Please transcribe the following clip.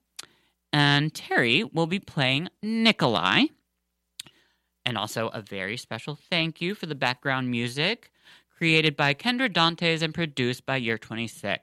and terry will be playing nikolai and also a very special thank you for the background music created by kendra dantes and produced by year